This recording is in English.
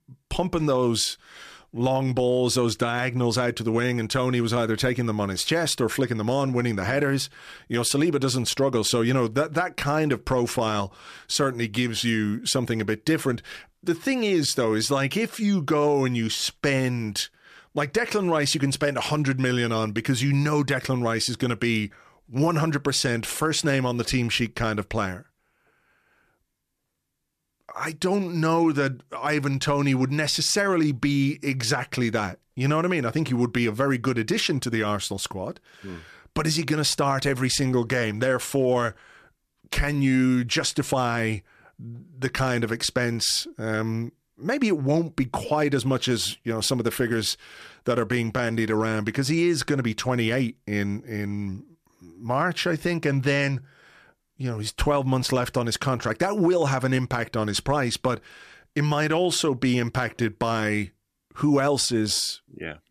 pumping those long balls, those diagonals out to the wing, and Tony was either taking them on his chest or flicking them on, winning the headers. You know, Saliba doesn't struggle. So, you know, that that kind of profile certainly gives you something a bit different. The thing is, though, is like if you go and you spend like Declan Rice, you can spend a hundred million on because you know Declan Rice is going to be one hundred percent first name on the team sheet kind of player. I don't know that Ivan Tony would necessarily be exactly that. You know what I mean? I think he would be a very good addition to the Arsenal squad, sure. but is he going to start every single game? Therefore, can you justify the kind of expense? Um, Maybe it won't be quite as much as, you know, some of the figures that are being bandied around because he is going to be 28 in, in March, I think. And then, you know, he's 12 months left on his contract. That will have an impact on his price, but it might also be impacted by who else is yeah.